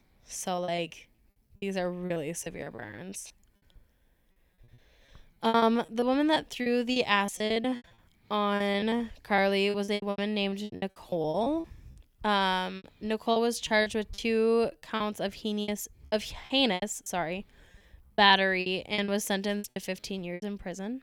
So like these are really severe burns. Um, the woman that threw the acid on Carly was a woman named Nicole. Um, Nicole was charged with two counts of heinous of heinous, sorry, battery and was sentenced to 15 years in prison.